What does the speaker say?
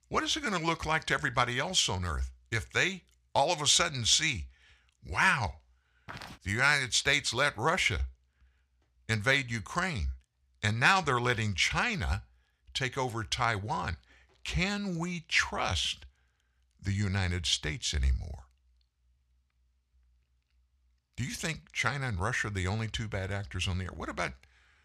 What is it going to look like to everybody else on earth if they all of a sudden see, wow, the United States let Russia invade Ukraine and now they're letting China take over Taiwan? Can we trust the United States anymore? Do you think China and Russia are the only two bad actors on the earth? What about